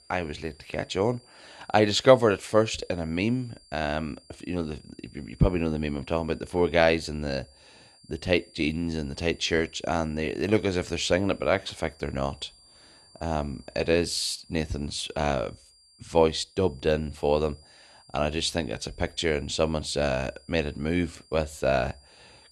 uh, I was late to catch on. I discovered it first in a meme. Um, if you know, the, you probably know the meme I'm talking about: the four guys in the, the tight jeans and the tight shirts, and they they look as if they're singing it, but I actually, fact they're not. Um, it is Nathan's uh, voice dubbed in for them. And I just think it's a picture, and someone's uh, made it move with uh,